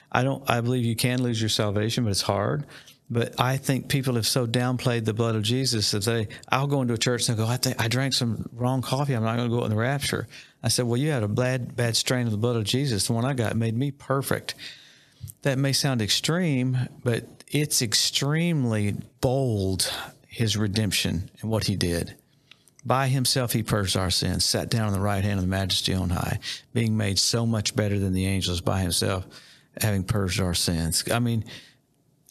I don't. I believe you can lose your salvation, but it's hard. But I think people have so downplayed the blood of Jesus that they I'll go into a church and go. I think I drank some wrong coffee. I'm not going to go in the rapture i said well you had a bad bad strain of the blood of jesus the one i got made me perfect that may sound extreme but it's extremely bold his redemption and what he did. by himself he purged our sins sat down on the right hand of the majesty on high being made so much better than the angels by himself having purged our sins i mean